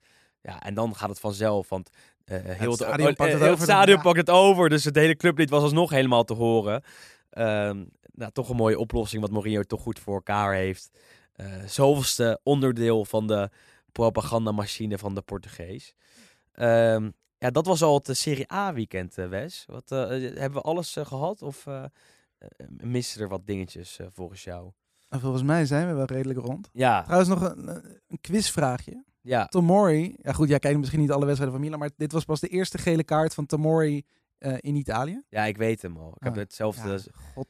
Ja, en dan gaat het vanzelf. Want uh, heel, het de, oh, pakt het uh, heel de stadion de... pak het over. Dus het hele clublied was alsnog helemaal te horen. Uh, nou, toch een mooie oplossing wat Mourinho toch goed voor elkaar heeft. Zoveelste uh, onderdeel van de propagandamachine van de Portugees. Uh, ja, dat was al het uh, Serie A-weekend, uh, Wes. Wat, uh, hebben we alles uh, gehad of... Uh, uh, miste er wat dingetjes uh, volgens jou? Ah, volgens mij zijn we wel redelijk rond. Ja. Trouwens nog een, een quizvraagje. Ja. Tomori, ja goed, jij ja, kent misschien niet alle wedstrijden van Milan... ...maar dit was pas de eerste gele kaart van Tomori uh, in Italië. Ja, ik weet hem al. Ik ah. heb hetzelfde... Ja,